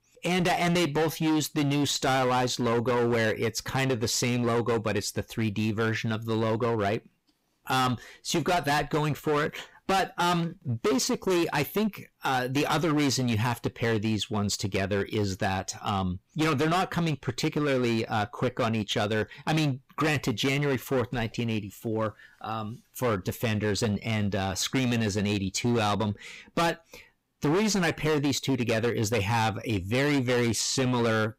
and uh, and they both used the new stylized logo where it's kind of the same logo but it's the 3d version of the logo right um, so you've got that going for it but um, basically, I think uh, the other reason you have to pair these ones together is that um, you know they're not coming particularly uh, quick on each other. I mean, granted, January fourth, nineteen eighty-four um, for Defenders, and and uh, Screaming is an eighty-two album, but the reason i pair these two together is they have a very very similar